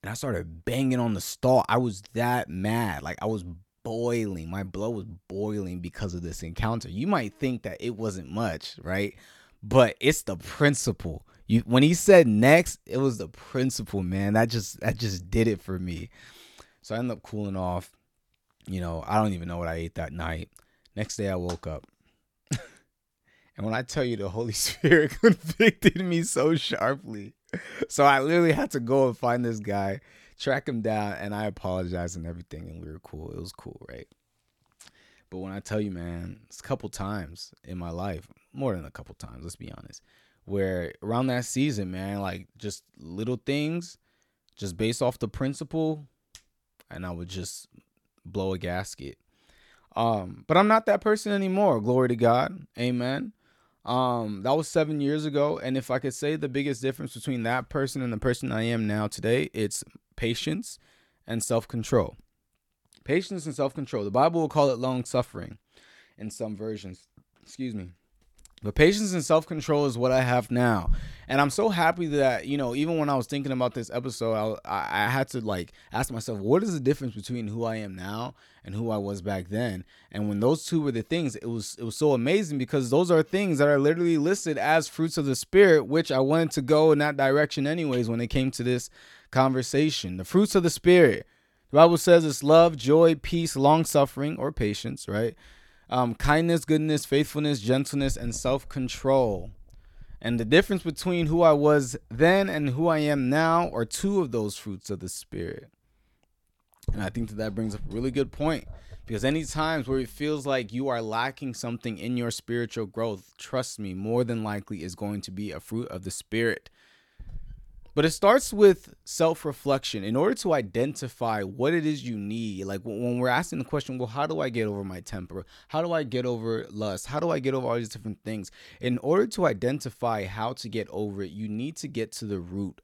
and I started banging on the stall I was that mad like I was boiling my blood was boiling because of this encounter you might think that it wasn't much right but it's the principle you when he said next it was the principle man that just that just did it for me so I ended up cooling off you know i don't even know what i ate that night next day i woke up and when i tell you the holy spirit convicted me so sharply so i literally had to go and find this guy track him down and i apologized and everything and we were cool it was cool right but when i tell you man it's a couple times in my life more than a couple times let's be honest where around that season man like just little things just based off the principle and i would just blow a gasket. Um, but I'm not that person anymore, glory to God. Amen. Um, that was 7 years ago, and if I could say the biggest difference between that person and the person I am now today, it's patience and self-control. Patience and self-control. The Bible will call it long suffering in some versions. Excuse me. But patience and self-control is what I have now. And I'm so happy that you know. Even when I was thinking about this episode, I, I had to like ask myself, "What is the difference between who I am now and who I was back then?" And when those two were the things, it was it was so amazing because those are things that are literally listed as fruits of the spirit. Which I wanted to go in that direction, anyways, when it came to this conversation, the fruits of the spirit. The Bible says it's love, joy, peace, long suffering, or patience, right? Um, kindness, goodness, faithfulness, gentleness, and self control. And the difference between who I was then and who I am now are two of those fruits of the spirit. And I think that that brings up a really good point because any times where it feels like you are lacking something in your spiritual growth, trust me, more than likely is going to be a fruit of the spirit. But it starts with self reflection. In order to identify what it is you need, like when we're asking the question well, how do I get over my temper? How do I get over lust? How do I get over all these different things? In order to identify how to get over it, you need to get to the root